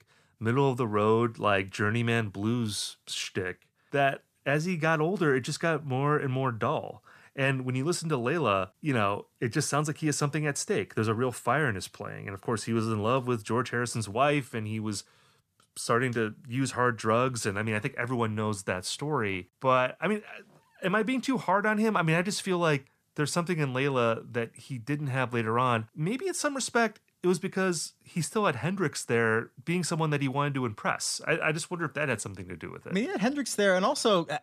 Middle of the road, like journeyman blues shtick, that as he got older, it just got more and more dull. And when you listen to Layla, you know, it just sounds like he has something at stake. There's a real fire in his playing. And of course, he was in love with George Harrison's wife and he was starting to use hard drugs. And I mean, I think everyone knows that story. But I mean, am I being too hard on him? I mean, I just feel like there's something in Layla that he didn't have later on. Maybe in some respect, it was because he still had Hendrix there, being someone that he wanted to impress. I, I just wonder if that had something to do with it. Yeah, I mean, he Hendrix there, and also